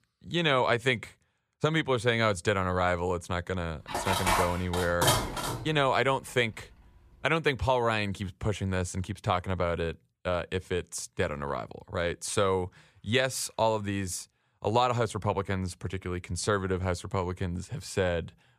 you know I think some people are saying, oh, it's dead on arrival. It's not gonna it's not gonna go anywhere. You know, I don't think I don't think Paul Ryan keeps pushing this and keeps talking about it. Uh, if it's dead on arrival, right? So yes, all of these, a lot of House Republicans, particularly conservative House Republicans, have said